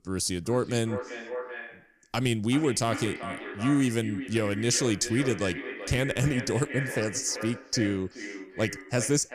Borussia Dortmund. I mean, we were talking, you even, you know, initially tweeted like, can any Dortmund fans speak to, like, has this